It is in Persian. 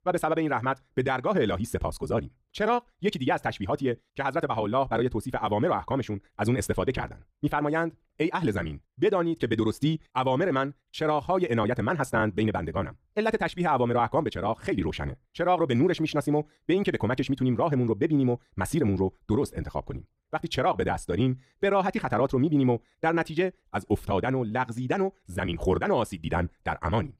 و به سبب این رحمت به درگاه الهی سپاس گذاریم چرا؟ یکی دیگه از تشبیهاتیه که حضرت بها برای توصیف اوامر و احکامشون از اون استفاده کردن میفرمایند ای اهل زمین بدانید که به درستی اوامر من چراغهای عنایت من هستند بین بندگانم علت تشبیه اوامر و احکام به چراغ خیلی روشنه چراغ رو به نورش میشناسیم و به اینکه به کمکش میتونیم راهمون رو ببینیم و مسیرمون رو درست انتخاب کنیم وقتی چراغ به دست داریم به راحتی خطرات رو میبینیم و در نتیجه از افتادن و لغزیدن و زمین خوردن و آسید دیدن در امانیم